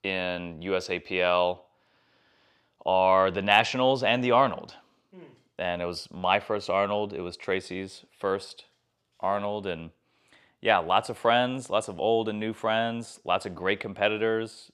in USAPL are the nationals and the Arnold and it was my first arnold it was tracy's first arnold and yeah lots of friends lots of old and new friends lots of great competitors